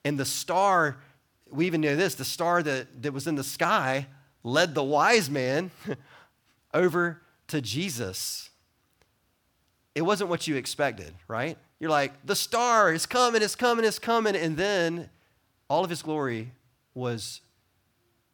and the star we even knew this the star that, that was in the sky led the wise man over to jesus it wasn't what you expected right you're like the star is coming it's coming it's coming and then all of his glory was